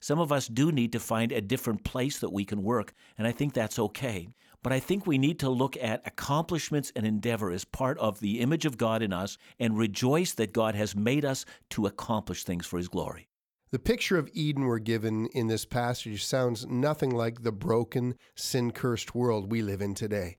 some of us do need to find a different place that we can work, and I think that's okay. But I think we need to look at accomplishments and endeavor as part of the image of God in us and rejoice that God has made us to accomplish things for His glory. The picture of Eden we're given in this passage sounds nothing like the broken, sin cursed world we live in today.